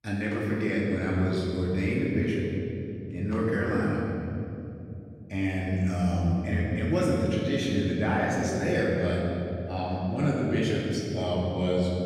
I never forget when I was ordained a bishop in North Carolina. And um, and it, it wasn't the tradition in the diocese there, but um, one of the bishops um, was